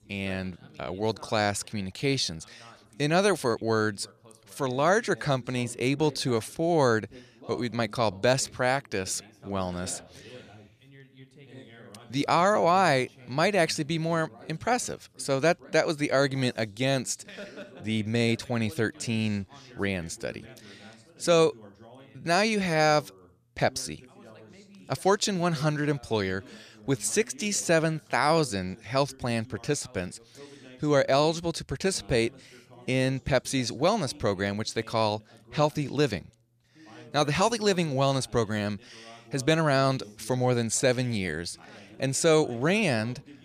and uh, world class communications in other words for larger companies able to afford what we might call best practice wellness the ROI might actually be more impressive so that that was the argument against the May 2013 RAND study so now you have Pepsi, a Fortune 100 employer with 67,000 health plan participants who are eligible to participate in Pepsi's wellness program, which they call Healthy Living. Now, the Healthy Living Wellness Program has been around for more than seven years, and so Rand